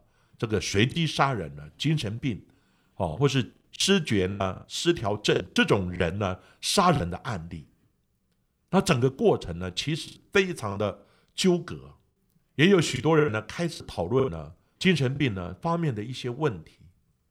这个随机杀人呢、精神病哦，或是失觉呢、失调症这种人呢杀人的案例。那整个过程呢，其实非常的纠葛，也有许多人呢开始讨论呢。精神病呢方面的一些问题